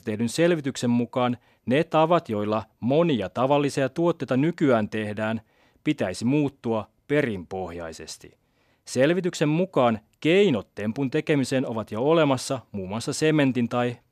tehdyn selvityksen mukaan ne tavat, joilla monia tavallisia tuotteita nykyään tehdään, pitäisi muuttua perinpohjaisesti. Selvityksen mukaan keinot tempun tekemiseen ovat jo olemassa muun mm. muassa sementin tai